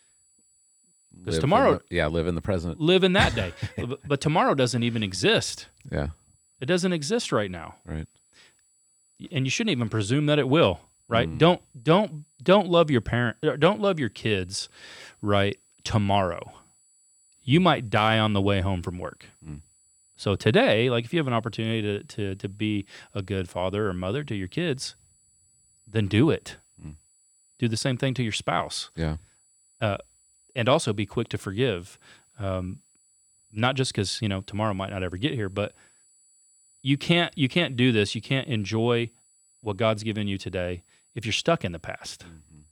tomorrow the, yeah live in the present live in that day but, but tomorrow doesn't even exist yeah it doesn't exist right now right and you shouldn't even presume that it will right mm. don't don't don't love your parent don't love your kids right tomorrow you might die on the way home from work mm. so today like if you have an opportunity to, to, to be a good father or mother to your kids then do it Do the same thing to your spouse, yeah, Uh, and also be quick to forgive. Um, Not just because you know tomorrow might not ever get here, but you can't you can't do this. You can't enjoy what God's given you today if you're stuck in the past. Mm